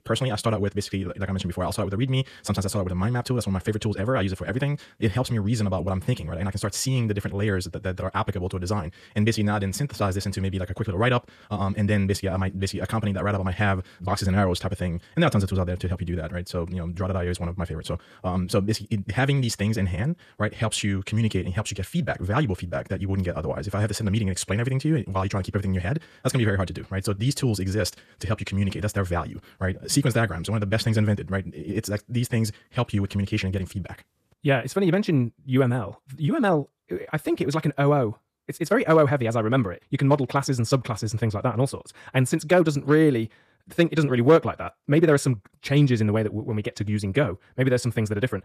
Personally, I start out with basically like I mentioned before, I'll start out with a read me. Sometimes I start out with a mind map tool. That's one of my favorite tools ever. I use it for everything. It helps me reason about what I'm thinking, right? And I can start seeing the different layers that, that, that are applicable to a design. And basically, now I didn't synthesize this into maybe like a quick little write up. Um, and then basically, yeah, I might basically accompany that write up. I might have boxes and arrows type of thing. And there are tons of tools out there to help you do that, right? So you know, Draw.io is one of my favorites. So, um, so basically, it, having these things in hand, right, helps you communicate and helps you get feedback, valuable feedback that you wouldn't get otherwise. If I have to sit in a meeting and explain everything to you while you're trying to keep everything in your head, that's going to be very hard to do, right? So these tools exist to help you communicate that's their value right sequence diagrams are one of the best things invented right it's like these things help you with communication and getting feedback yeah it's funny you mentioned uml uml i think it was like an oo it's it's very oo heavy as i remember it you can model classes and subclasses and things like that and all sorts and since go doesn't really think it doesn't really work like that maybe there are some changes in the way that w- when we get to using go maybe there's some things that are different